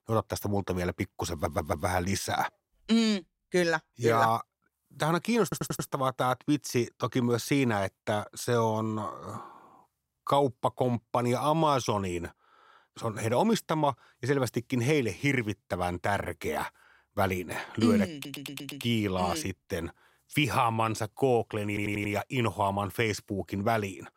Odotat tästä muuta vielä pikkusen vähän lisää. Mm, kyllä. Ja tähän on kiinnostavaa tämä vitsi toki myös siinä, että se on kauppakumppani Amazonin. Se on heidän omistama ja selvästikin heille hirvittävän tärkeä väline lyödä mm-hmm. kiilaa mm-hmm. sitten vihaamansa Googlen ja inhoaman Facebookin väliin.